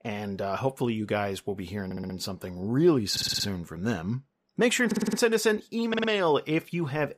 And, uh, hopefully you guys will be hearing something really soon from them. Make sure and send us an email if you have